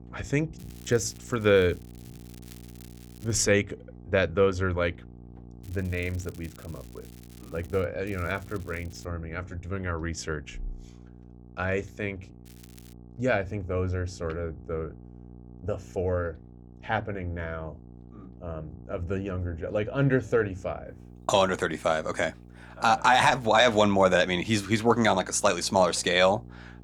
I think just for the the sake. Of- that those are like the names that we've come up with, like the you know after brainstorming after doing our research, I think, yeah, I think those are sort of the the four happening now um, of the younger like under thirty five. Oh, under thirty five. Okay, uh, I have I have one more that I mean he's he's working on like a slightly smaller scale,